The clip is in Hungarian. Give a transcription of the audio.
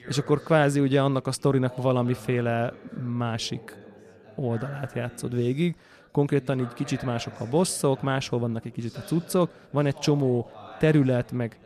és akkor kvázi ugye annak a sztorinak valamiféle másik oldalát játszod végig. Konkrétan így kicsit mások a bosszok, máshol vannak egy kicsit a cuccok, van egy csomó terület meg